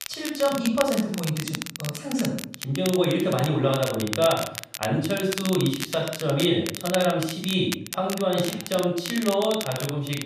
포인트 어, 상승. 김건우보가 이렇게 많이 올라가다 보니까 안철수 24.1, 천하람 12, 황교안 10.7로 다 조금씩